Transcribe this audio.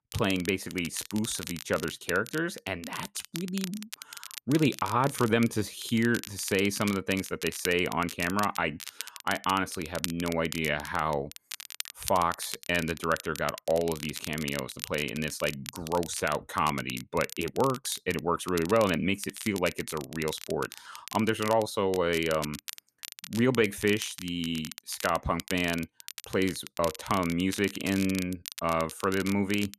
playing basically spoofs of each other's characters. And that's really, really odd for them to hear, to say some of the things that they say on camera. I, I honestly have no idea how Fox and the director got all of these cameos to play in this like gross out comedy, but it works and it works really well. And it makes it feel like it's a real sport. Um, there's also a, um, real big fish. The ska punk band plays a ton of music in, uh, for the movie.